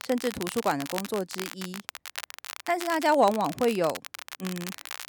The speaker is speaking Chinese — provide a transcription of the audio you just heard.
甚至图书馆的工作之一，但是大家往往会有嗯。